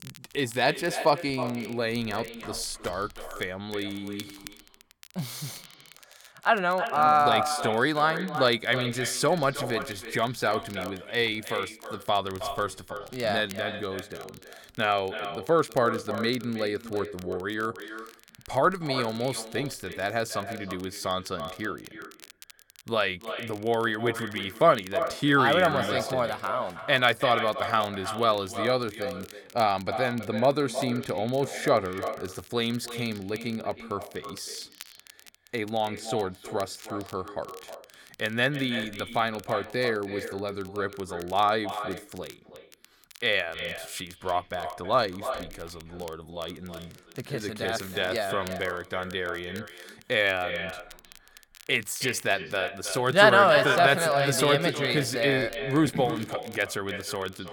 is that just fucking laying out the stark family i don't know uh... like storyline like i mean just so much of it just jumps out to me with a first the father was first to fall yeah and that, that goes down now the first part is the maiden lay athwart the warrior Part of me almost thinks that that has something to do with Sansa and Tyrion, like the warrior, which would be funny. That Tyrion, I would almost listened, think more of the Hound. And I thought about the Hound as well as the other thing. Um, but then the mother seemed to almost shudder as the flames came licking up her face, a long sword thrust through her heart, and then the the final part there was the leather grip was alive with flame. And she's brought back to life because of the Lord of Light and the the kiss, the of, kiss death. of death yeah. from Beric Dondarrion, and it's just that the the sword. No, are, no, the, it's definitely the, the imagery. Because Roose Bolton gets her with the sword through